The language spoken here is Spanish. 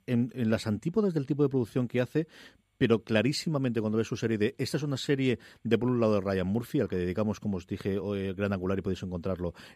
en, en las antípodas del tipo de producción que hace. Pero clarísimamente cuando ves su serie de... Esta es una serie de por un lado de Ryan Murphy, al que dedicamos como os dije hoy, el Gran Angular y podéis encontrarlo